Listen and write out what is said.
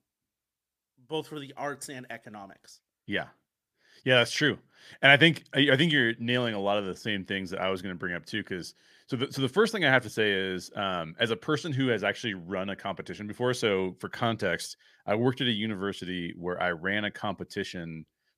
um both for the arts and economics yeah yeah that's true and i think i, I think you're nailing a lot of the same things that i was going to bring up too because so, so the first thing i have to say is um as a person who has actually run a competition before so for context i worked at a university where i ran a competition